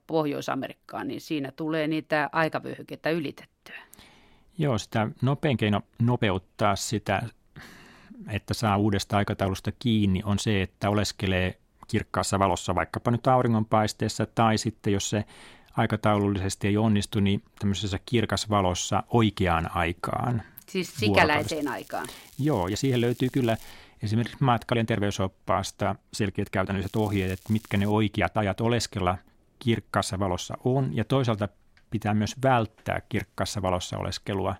Pohjois-Amerikkaan, niin siinä tulee niitä aikavyöhykettä ylitettyä. Joo, sitä nopein keino nopeuttaa sitä, että saa uudesta aikataulusta kiinni, on se, että oleskelee kirkkaassa valossa vaikkapa nyt auringonpaisteessa tai sitten jos se aikataulullisesti ei onnistu, niin tämmöisessä kirkassa valossa oikeaan aikaan. Siis sikäläiseen aikaan. Joo, ja siihen löytyy kyllä esimerkiksi matkailijan terveysoppaasta selkeät käytännölliset ohjeet, että mitkä ne oikeat ajat oleskella kirkkaassa valossa on. Ja toisaalta Pitää myös välttää kirkkaassa valossa oleskelua